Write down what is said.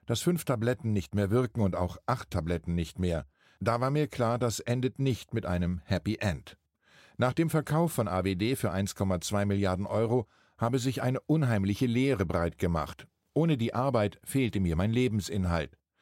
dass fünf Tabletten nicht mehr wirken und auch acht Tabletten nicht mehr. Da war mir klar, das endet nicht mit einem Happy End. Nach dem Verkauf von AWD für 1,2 Milliarden Euro habe sich eine unheimliche Lehre breit gemacht. Ohne die Arbeit fehlte mir mein Lebensinhalt.